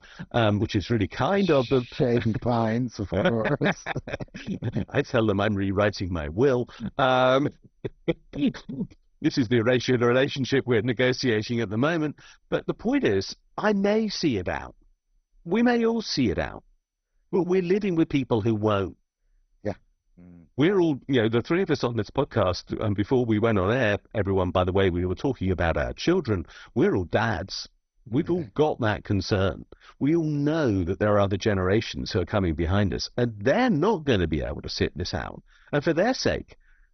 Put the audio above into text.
um, which is really kind of the pines of course. I tell them I'm rewriting my will. Um, this is the relationship we're negotiating at the moment. But the point is, I may see it out. We may all see it out. But well, we're living with people who won't. We're all, you know, the three of us on this podcast, and before we went on air, everyone, by the way, we were talking about our children. We're all dads. We've yeah. all got that concern. We all know that there are other generations who are coming behind us, and they're not going to be able to sit this out. And for their sake,